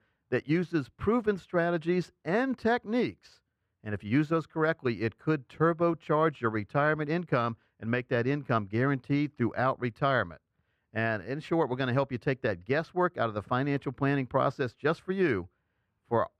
that uses proven strategies and techniques. And if you use those correctly, it could turbocharge your retirement income and make that income guaranteed throughout retirement and in short we're going to help you take that guesswork out of the financial planning process just for you for